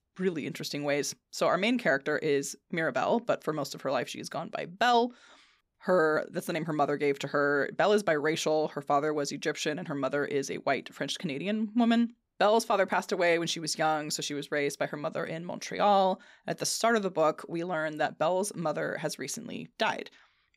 really interesting ways so our main character is mirabelle but for most of her life she's gone by belle her that's the name her mother gave to her belle is biracial her father was egyptian and her mother is a white french canadian woman belle's father passed away when she was young so she was raised by her mother in montreal at the start of the book we learn that belle's mother has recently died